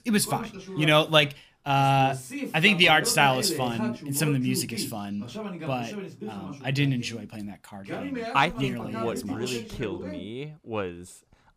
it was fine you know like uh, i think the art style is fun and some of the music is fun but um, i didn't enjoy playing that card game i nearly think what as much. really killed me was